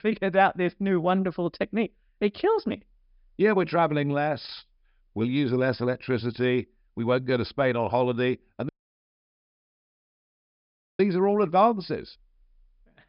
figured out this new wonderful technique. It kills me. Yeah. We're traveling less. We'll use less electricity. We won't go to Spain on holiday. And these are all advances.